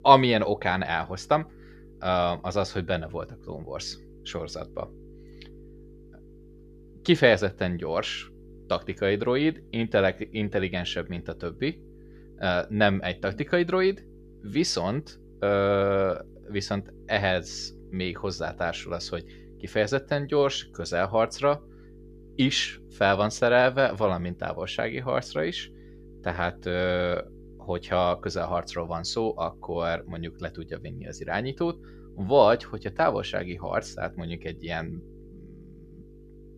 amilyen okán elhoztam, az az, hogy benne volt a Clone Wars sorzatba kifejezetten gyors taktikai droid, intell- intelligensebb, mint a többi, nem egy taktikai droid, viszont, viszont ehhez még hozzátársul az, hogy kifejezetten gyors, közelharcra is fel van szerelve, valamint távolsági harcra is, tehát hogyha közelharcról van szó, akkor mondjuk le tudja vinni az irányítót, vagy hogyha távolsági harc, hát mondjuk egy ilyen